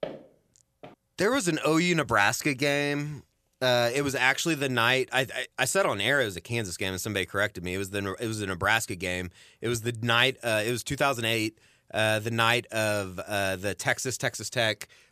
There was an OU Nebraska game. Uh, it was actually the night I, I I said on air it was a Kansas game, and somebody corrected me. It was the it was a Nebraska game. It was the night. Uh, it was two thousand eight. Uh, the night of uh, the Texas Texas Tech